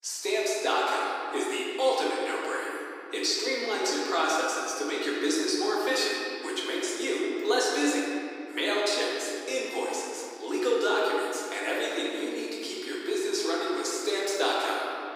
stamps.com is the ultimate no-brainer. It streamlines your processes to make your business more efficient, which makes you less busy. Mail checks, invoices, legal documents, and everything you need to keep your business running with stamps.com